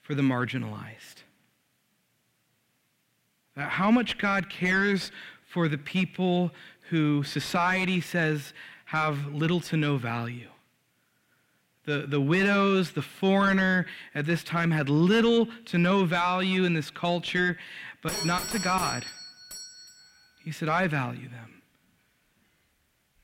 for the marginalized. That how much God cares for the people who society says have little to no value. The, the widows, the foreigner at this time had little to no value in this culture, but not to God. He said, I value them.